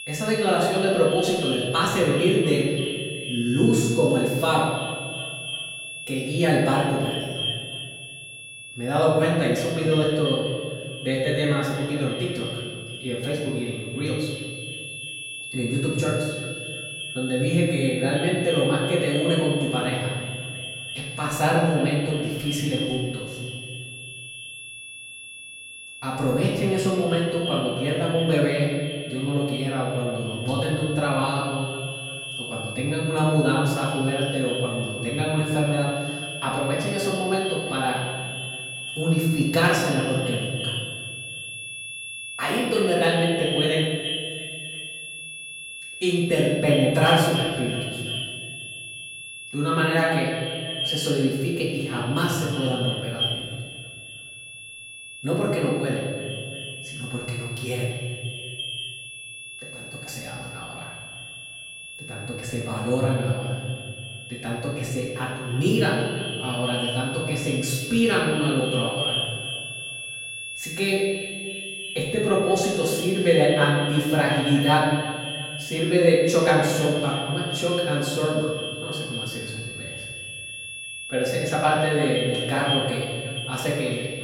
esa declaración de propósito les va a servir de luz como el faro que guía el barco perdido me he dado cuenta hice un video de esto de este tema hace poquito en TikTok y en Facebook y en Reels y en YouTube Charts, donde dije que realmente lo más que te une con tu pareja es pasar momentos difíciles juntos. Aprovechen esos momentos cuando pierdan un bebé, Dios no lo quiera, o cuando los boten de un trabajo, o cuando tengan una mudanza fuerte, o cuando tengan una enfermedad. Aprovechen esos momentos para unificarse mejor que nunca. Ahí es donde realmente pueden interpenetrar sus espíritus de una manera que se solidifique y jamás se puedan volver a dividir no porque no pueden sino porque no quieren de tanto que se aman ahora de tanto que se valoran ahora de tanto que se admiran ahora de tanto que se inspiran uno al otro ahora así que este propósito sirve de antifragilidad Sirve de chock and server. No sé cómo decir eso en inglés. Pero esa parte de, del carro que hace que,